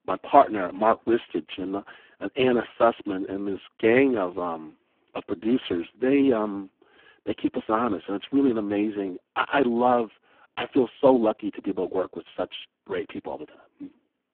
my partner, Mark Ristich and, and Anna Sussman and this gang of, um, of producers, they, um, they keep us honest. And it's really an amazing... I, I love... I feel so lucky to be able to work with such great people all the time.